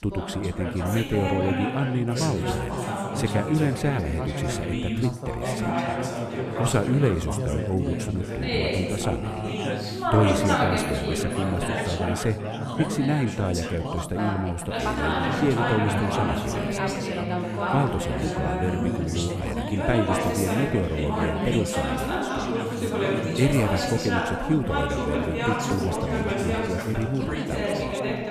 tutuksi etenkin meteorologi Anniina Valtonen sekä Ylen säälähetyksissä että Twitterissä. Osa yleisöstä on oudoksunut tuntematonta sanaa. Toisia taas verbissä kummastuttaa vain se, miksi näin taajakäyttöistä ilmausta ei löydy kielitoimiston sanakirjasta. Valtosen mukaan verbi kuuluu ainakin päivystävien meteorologien perussanavarastoon. Eriävät kokemukset hiutaloida verbin tuttuudesta voivat johtua eri murretaustoista.